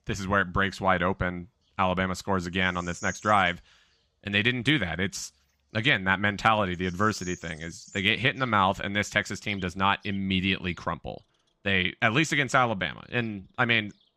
this is where it breaks wide open. Alabama scores again on this next drive, and they didn't do that. It's Again, that mentality, the adversity thing is they get hit in the mouth, and this Texas team does not immediately crumple. They, at least against Alabama. And I mean,